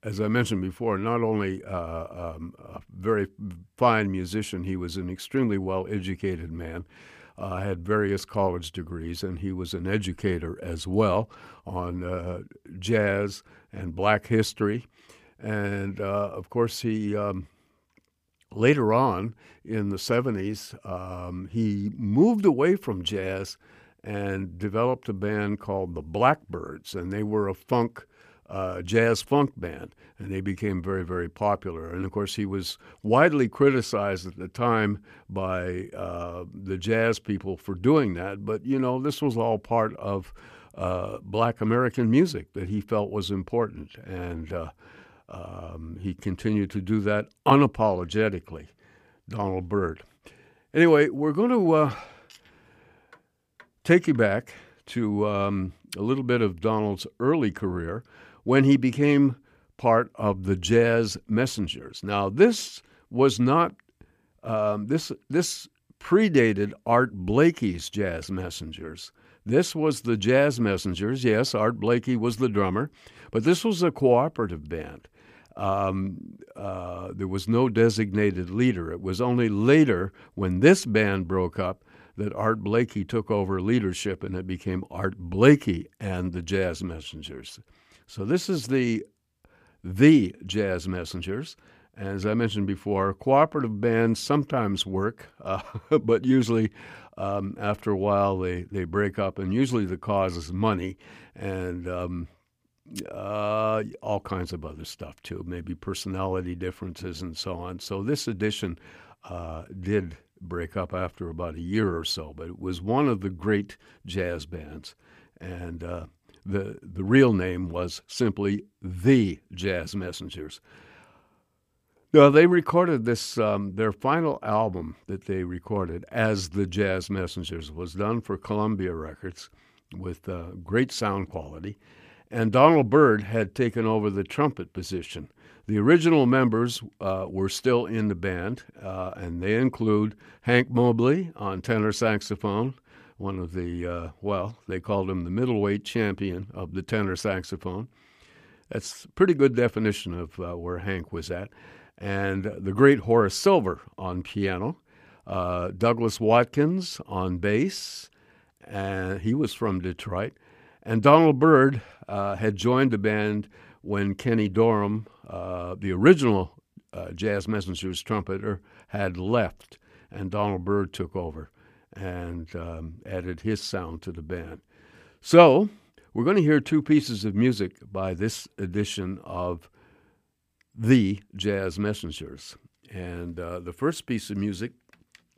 as i mentioned before not only uh, um, a very fine musician he was an extremely well-educated man uh, had various college degrees and he was an educator as well on uh, jazz and black history and uh, of course he um, later on in the 70s um, he moved away from jazz and developed a band called the blackbirds and they were a funk uh, jazz funk band and they became very very popular and of course he was widely criticized at the time by uh, the jazz people for doing that but you know this was all part of uh, black american music that he felt was important and uh, um, he continued to do that unapologetically donald byrd anyway we're going to uh take you back to um, a little bit of donald's early career when he became part of the jazz messengers now this was not um, this this predated art blakey's jazz messengers this was the jazz messengers yes art blakey was the drummer but this was a cooperative band um, uh, there was no designated leader it was only later when this band broke up that art blakey took over leadership and it became art blakey and the jazz messengers so this is the the jazz messengers as i mentioned before cooperative bands sometimes work uh, but usually um, after a while they, they break up and usually the cause is money and um, uh, all kinds of other stuff too maybe personality differences and so on so this edition uh, did break up after about a year or so but it was one of the great jazz bands and uh, the, the real name was simply the jazz messengers now well, they recorded this um, their final album that they recorded as the jazz messengers was done for columbia records with uh, great sound quality and donald byrd had taken over the trumpet position the original members uh, were still in the band, uh, and they include Hank Mobley on tenor saxophone, one of the, uh, well, they called him the middleweight champion of the tenor saxophone. That's a pretty good definition of uh, where Hank was at. And the great Horace Silver on piano, uh, Douglas Watkins on bass, and he was from Detroit. And Donald Byrd uh, had joined the band. When Kenny Dorham, uh, the original uh, Jazz Messengers trumpeter, had left, and Donald Byrd took over, and um, added his sound to the band, so we're going to hear two pieces of music by this edition of the Jazz Messengers. And uh, the first piece of music